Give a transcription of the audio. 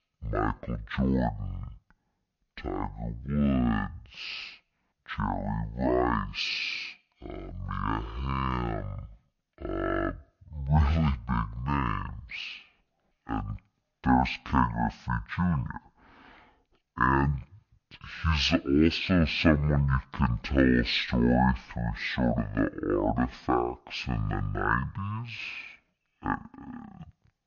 Michael Jordan, Tiger Woods, Jerry Rice, uh, Mia Hamm. Uh, really big names, and there's Ken Griffey Jr. And he's also someone you can tell a story through. Sort of the artifacts in the '90s,